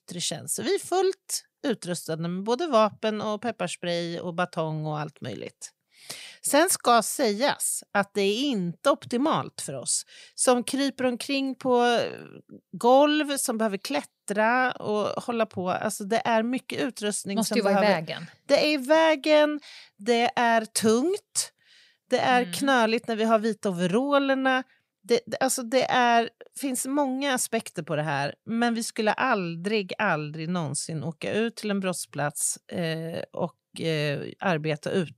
tjänst, så vi är fullt utrustade med både vapen, och pepparspray och batong och allt möjligt. Sen ska sägas att det är inte optimalt för oss som kryper omkring på golv, som behöver klättra och hålla på. Alltså, det är mycket utrustning. Måste som ju vi vara vägen. Det är i vägen, det är tungt, det är mm. knöligt när vi har vita det, det, Alltså Det är, finns många aspekter på det här men vi skulle aldrig, aldrig någonsin åka ut till en brottsplats eh, och eh, arbeta